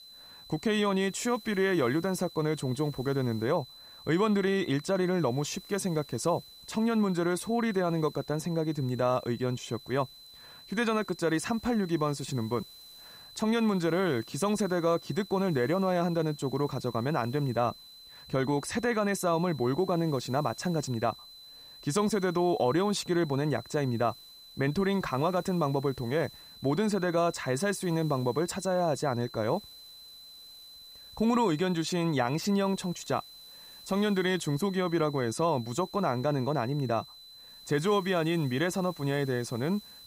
국회의원이 취업비리에 연루된 사건을 종종 보게 되는데요. 의원들이 일자리를 너무 쉽게 생각해서 청년 문제를 소홀히 대하는 것 같다는 생각이 듭니다. 의견 주셨고요. 휴대전화 끝자리 3862번 쓰시는 분, 청년 문제를 기성세대가 기득권을 내려놔야 한다는 쪽으로 가져가면 안 됩니다. 결국 세대 간의 싸움을 몰고 가는 것이나 마찬가지입니다. 기성세대도 어려운 시기를 보낸 약자입니다. 멘토링 강화 같은 방법을 통해 모든 세대가 잘살수 있는 방법을 찾아야 하지 않을까요? 공으로 의견 주신 양신영 청취자, 청년들이 중소기업이라고 해서 무조건 안 가는 건 아닙니다. 제조업이 아닌 미래산업 분야에 대해서는